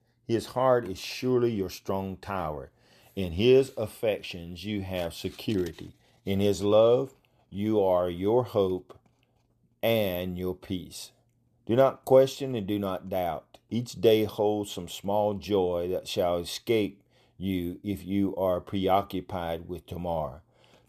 His heart is surely your strong tower. In his affections, you have security. In his love, you are your hope and your peace. Do not question and do not doubt. Each day holds some small joy that shall escape you if you are preoccupied with tomorrow.